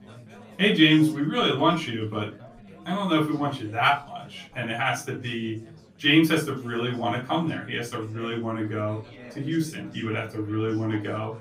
Hey, James, we really want you, but I don't know if we want you that much. And it has to be, James has to really want to come there. He has to really want to go to Houston. He would have to really want to go